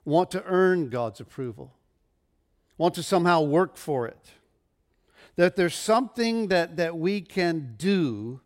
want to earn God's approval, want to somehow work for it. That there's something that, that we can do